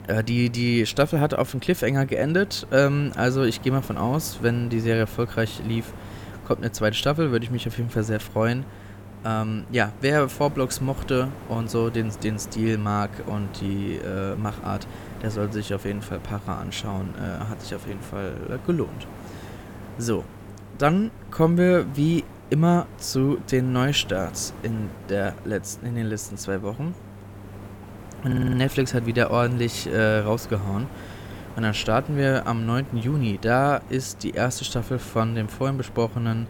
die, die Staffel hat auf dem Cliffhanger geendet. Ähm, also ich gehe mal von aus, wenn die Serie erfolgreich lief, kommt eine zweite Staffel. Würde ich mich auf jeden Fall sehr freuen. Ja, wer Vorblocks mochte und so den, den Stil mag und die äh, Machart, der soll sich auf jeden Fall Para anschauen. Äh, hat sich auf jeden Fall äh, gelohnt. So, dann kommen wir wie immer zu den Neustarts in, der letzten, in den letzten zwei Wochen. Netflix hat wieder ordentlich äh, rausgehauen. Und dann starten wir am 9. Juni. Da ist die erste Staffel von dem vorhin besprochenen...